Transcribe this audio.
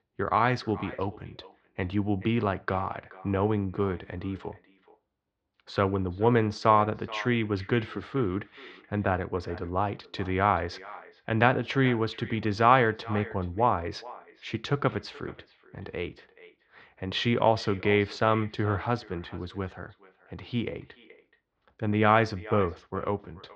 your eyes will be opened, and you will be like God, knowing good and evil. So when the woman saw that the tree was good for food, and that it was a delight to the eyes, and that the tree was to be desired to make one wise, she took of its fruit and ate. And she also gave some to her husband who was with her, and he ate. Then the eyes of both were opened,